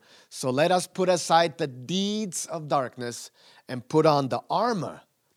So let us put aside the deeds of darkness and put on the armor.